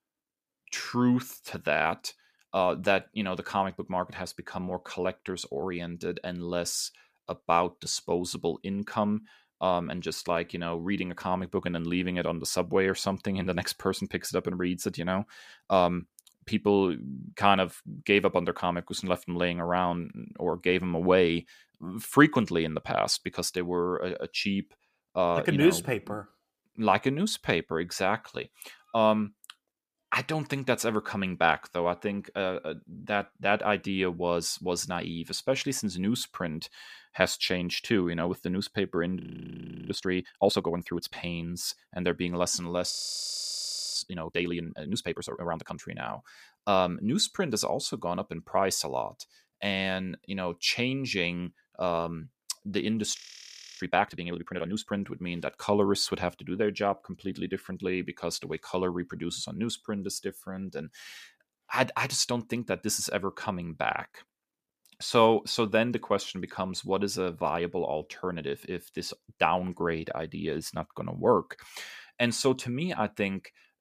truth to that—that uh, that, you know the comic book market has become more collectors-oriented and less about disposable income, um, and just like you know, reading a comic book and then leaving it on the subway or something, and the next person picks it up and reads it. You know, um, people kind of gave up on their comic books and left them laying around or gave them away frequently in the past because they were a, a cheap uh, like a newspaper. Know, like a newspaper exactly um I don't think that's ever coming back though I think uh, that that idea was was naive, especially since newsprint has changed too, you know, with the newspaper industry also going through its pains and there being less and less you know daily in uh, newspapers around the country now um newsprint has also gone up in price a lot, and you know changing um the industry back to being able to be printed on newsprint would mean that colorists would have to do their job completely differently because the way color reproduces on newsprint is different and i, I just don't think that this is ever coming back so so then the question becomes what is a viable alternative if this downgrade idea is not going to work and so to me i think